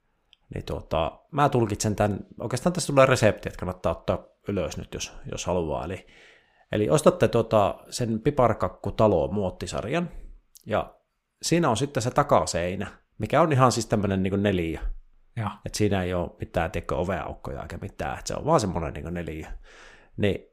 niin tuota, mä tulkitsen tämän, oikeastaan tässä tulee resepti, että kannattaa ottaa ylös nyt, jos, jos haluaa. Eli, eli ostatte tuota sen piparkakku talo muottisarjan, ja siinä on sitten se takaseinä, mikä on ihan siis tämmönen niin kuin neliö. Että siinä ei ole mitään teko oveaukkoja eikä mitään, että se on vaan semmoinen niin kuin neliö. Niin